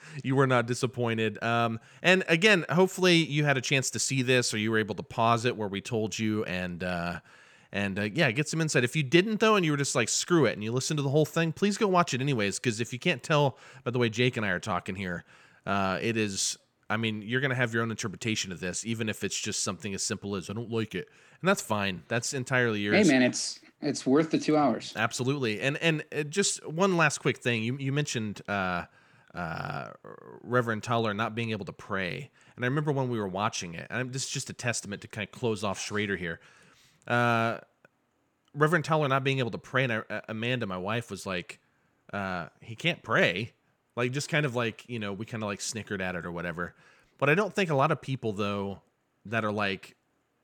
you were not disappointed. Um, and again, hopefully you had a chance to see this, or you were able to pause it where we told you. And uh, and uh, yeah, get some insight. If you didn't though, and you were just like, screw it, and you listened to the whole thing, please go watch it anyways. Because if you can't tell by the way Jake and I are talking here, uh, it is. I mean, you're gonna have your own interpretation of this, even if it's just something as simple as I don't like it, and that's fine. That's entirely yours. Hey man, it's. It's worth the two hours. Absolutely, and and just one last quick thing. You you mentioned uh, uh, Reverend Toller not being able to pray, and I remember when we were watching it. And this is just a testament to kind of close off Schrader here. Uh, Reverend Toller not being able to pray, and I, Amanda, my wife, was like, uh, "He can't pray," like just kind of like you know we kind of like snickered at it or whatever. But I don't think a lot of people though that are like